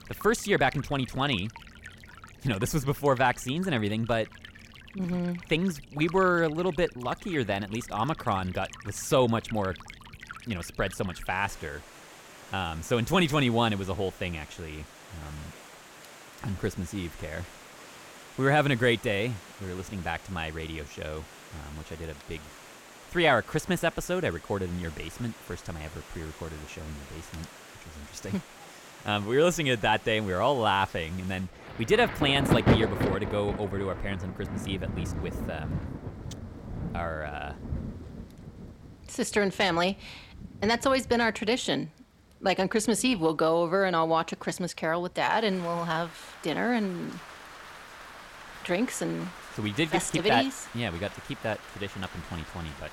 the first year back in 2020, you know, this was before mm-hmm. vaccines and everything, but. Mm-hmm. things we were a little bit luckier then at least omicron got was so much more you know spread so much faster um so in 2021 it was a whole thing actually um on christmas eve care we were having a great day we were listening back to my radio show um which i did a big 3 hour christmas episode i recorded in your basement first time i ever pre-recorded a show in your basement which was interesting Um, we were listening to it that day and we were all laughing. And then we did have plans like the year before to go over to our parents on Christmas Eve, at least with um, our uh, sister and family. And that's always been our tradition. Like on Christmas Eve, we'll go over and I'll watch a Christmas carol with dad and we'll have dinner and drinks and so we did festivities. That, yeah, we got to keep that tradition up in 2020. But